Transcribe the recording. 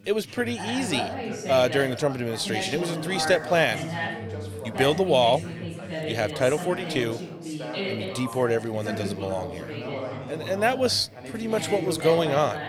it was pretty easy uh, during the Trump administration. It was a three-step plan. You build the wall, you have title 42. And you deport everyone that doesn't belong here, and and that was pretty much what was going on.